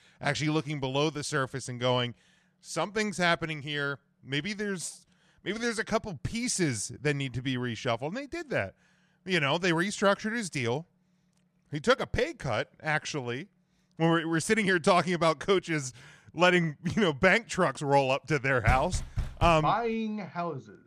actually looking below the surface and going something's happening here maybe there's maybe there's a couple pieces that need to be reshuffled and they did that you know they restructured his deal he took a pay cut actually when we're sitting here talking about coaches Letting you know, bank trucks roll up to their house. Um, buying houses.